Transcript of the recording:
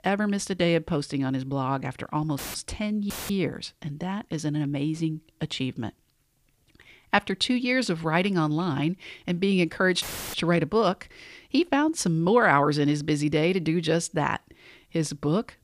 ever missed a day of posting on his blog after almost 10 years, and that is an amazing achievement. After two years of writing online and being encouraged to write a book, he found some more hours in his busy day to do just that. His book,